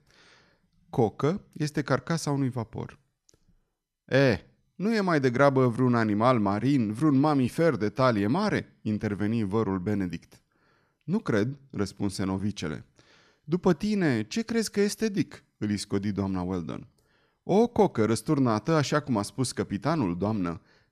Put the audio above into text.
Cocă este carcasa unui vapor. Eh, nu e mai degrabă vreun animal marin, vreun mamifer de talie mare? interveni vărul Benedict. Nu cred, răspunse novicele. După tine, ce crezi că este dic, îi scodii doamna Weldon. O cocă răsturnată, așa cum a spus capitanul, doamnă,